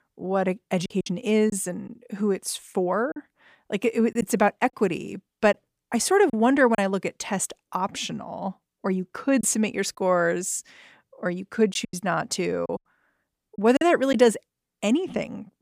what education is and who it's for. like, it, it's about equity, but i sort of wonder when i look at test optional or you could submit your scores or you could choose not to, whether that really does anything